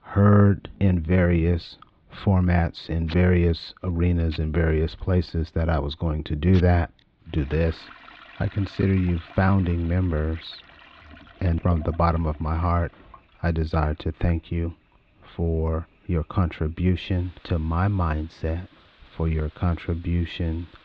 heard in various Formats in various arenas in various places that I was going to do that, do this. I consider you founding members. And from the bottom of my heart, I desire to thank you for your contribution to my mindset, for your contribution